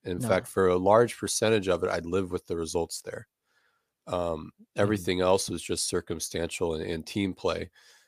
in no. fact for a large percentage of it i'd live with the results there um, everything mm. else was just circumstantial and, and team play